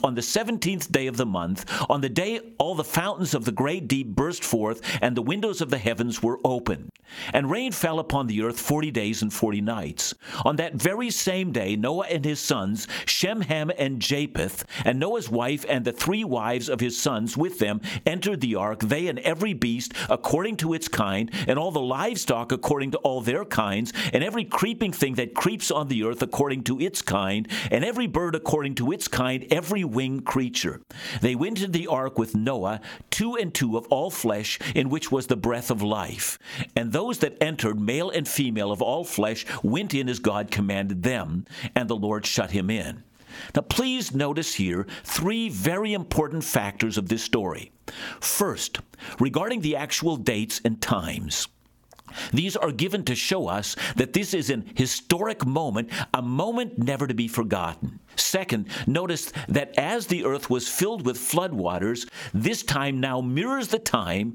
on the seventeenth day of the month, on the day all the fountains of the great deep burst forth, and the windows of the heavens were opened. And rain fell upon the earth forty days and forty nights on that very same day noah and his sons shem Ham, and japheth and noah's wife and the three wives of his sons with them entered the ark they and every beast according to its kind and all the livestock according to all their kinds and every creeping thing that creeps on the earth according to its kind and every bird according to its kind every winged creature they went into the ark with noah two and two of all flesh in which was the breath of life and those that entered, male and female of all flesh, went in as God commanded them, and the Lord shut him in. Now, please notice here three very important factors of this story. First, regarding the actual dates and times, these are given to show us that this is an historic moment, a moment never to be forgotten second, notice that as the earth was filled with flood waters, this time now mirrors the time